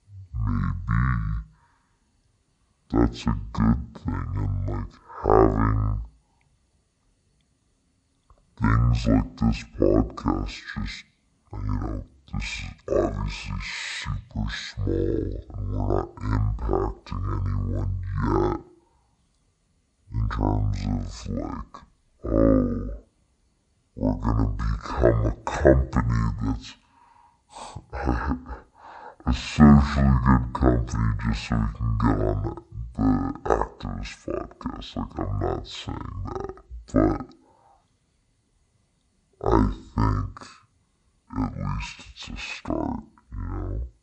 may be that's a good thing. And like having things like this podcast, just, you know, this is obviously super small and we're not impacting anyone yet in terms of like, oh, we're going to become a company that's a socially good company just so we can get on the activist podcast. Like, I'm not saying that, but I think at least it's a start, you know?